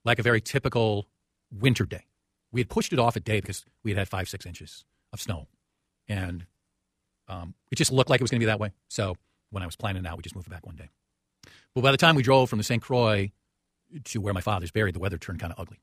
like a very typical winter day. We had pushed it off a day because we had had five, six inches of snow. And um, it just looked like it was going to be that way. So. When I was planning it out, we just moved back one day. But by the time we drove from the St. Croix to where my father's buried, the weather turned kind of ugly.